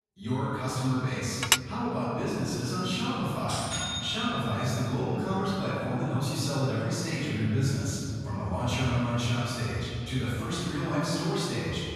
your customer base. How about businesses on Shopify? Shopify is the global commerce platform that helps you sell at every stage of your business, from the launcher online shop stage to the first real-life store stage,